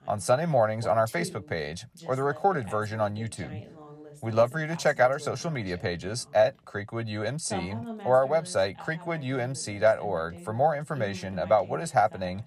on Sunday mornings on our Facebook page or the recorded version on YouTube. We'd love for you to check out our social media pages at CreekwoodUMC or our website, creekwoodumc.org, for more information about what is happening